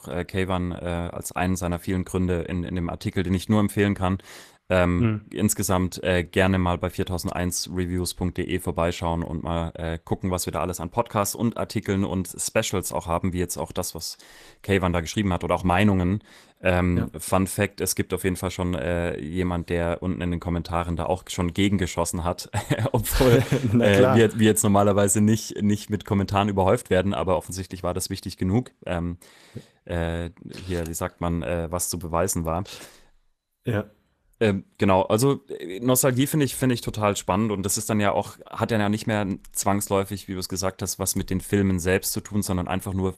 äh, Kayvan äh, als einen seiner vielen Gründe in, in dem Artikel, den ich nur empfehlen kann. Ähm, mhm. Insgesamt äh, gerne mal bei 4001reviews.de vorbeischauen und mal äh, gucken, was wir da alles an Podcasts und Artikeln und Specials auch haben, wie jetzt auch das, was Kayvan da geschrieben hat oder auch Meinungen. Ähm, ja. Fun Fact: Es gibt auf jeden Fall schon äh, jemand, der unten in den Kommentaren da auch schon gegengeschossen hat, obwohl äh, wir, wir jetzt normalerweise nicht, nicht mit Kommentaren überhäuft werden, aber offensichtlich war das wichtig genug. Ähm, äh, hier, wie sagt man, äh, was zu beweisen war. Ja. Ähm, genau, also Nostalgie finde ich, find ich total spannend und das ist dann ja auch, hat ja nicht mehr zwangsläufig, wie du es gesagt hast, was mit den Filmen selbst zu tun, sondern einfach nur